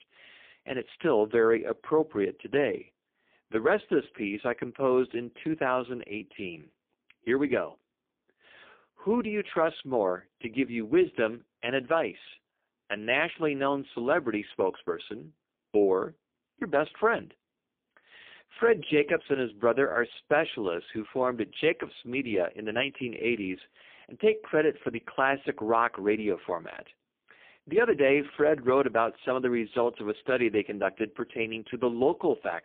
And it's still very appropriate today. The rest of this piece I composed in 2018. Here we go. Who do you trust more to give you wisdom and advice? A nationally known celebrity spokesperson or your best friend? Fred Jacobs and his brother are specialists who formed Jacobs Media in the 1980s and take credit for the classic rock radio format. The other day, Fred wrote about some of the results of a study they conducted pertaining to the local